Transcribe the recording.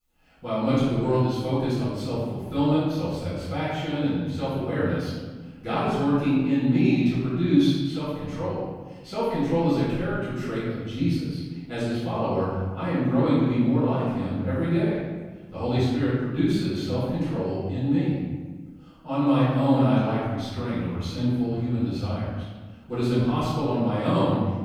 While much of the world is focused on self-fulfillment, self-satisfaction, and self-awareness, God is working in me to produce self-control. Self-control is a character trait of Jesus. As his follower, I am growing to be more like him every day. The Holy Spirit produces self-control in me. On my own, I lack restraint over sinful human desires. What is impossible on my own